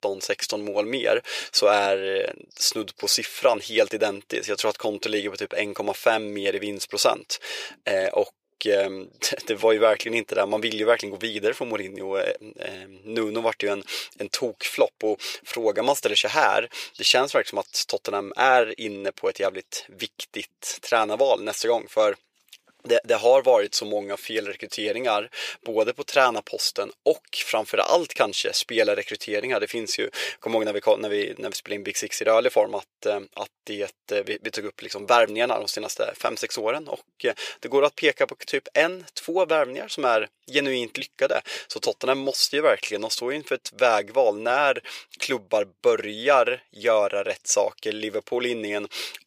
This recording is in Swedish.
15-16 mål mer så är snudd på siffran helt identiskt. Jag tror att kontot ligger på typ 1,5 mer i vinstprocent. Eh, och eh, det var ju verkligen inte det. Man vill ju verkligen gå vidare från Mourinho. Och, eh, Nuno var det ju en, en tokflopp. Och frågar man ställer sig här, det känns verkligen som att Tottenham är inne på ett jävligt viktigt tränarval nästa gång. För det, det har varit så många felrekryteringar både på tränarposten och framförallt kanske spelarerekryteringar Det finns ju, Kom ihåg när vi, när vi när vi spelade in Big Six i rörlig form, att, att det, vi, vi tog upp liksom värvningarna de senaste 5-6 åren och det går att peka på typ en, två värvningar som är genuint lyckade. Så Tottenham måste ju verkligen, stå står inför ett vägval när klubbar börjar göra rätt saker. Liverpool in i en